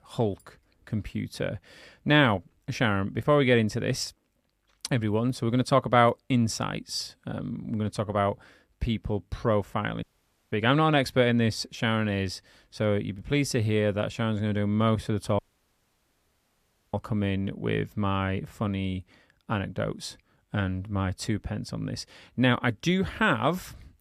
Hulk. Computer. Now, Sharon, before we get into this, everyone, so we're going to talk about insights. Um, we're going to talk about people profiling, speak. I'm not an expert in this, Sharon is. So you'd be pleased to hear that Sharon's going to do most of the talking I'll come in with my funny anecdotes and my two pence on this. Now, I do have